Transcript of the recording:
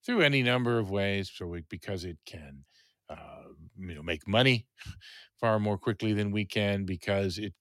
through any number of ways, so we, because it can uh, you know, make money far more quickly than we can, because it